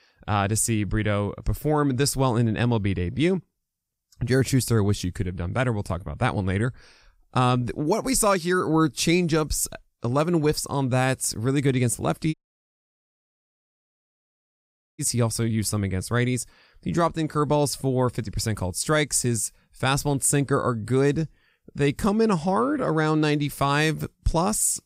uh, to see Brito perform this well in an MLB debut. Jared Schuster, I wish you could have done better. We'll talk about that one later. Um, what we saw here were change ups. Eleven whiffs on that. really good against lefties. He also used some against righties. He dropped in curveballs for fifty percent called strikes. His fastball and sinker are good. They come in hard around ninety-five plus.